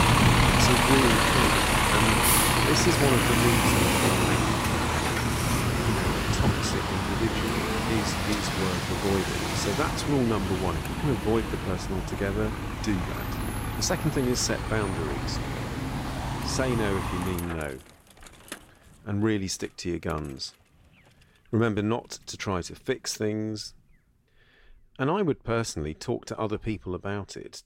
it's a real thing. And this is one of the reasons why you know, a toxic individual is is worth avoiding. So that's rule number 1. If you can avoid the person altogether, do that. The second thing is set boundaries. Say no if you mean no and really stick to your guns. Remember not to try to fix things. And I would personally talk to other people about it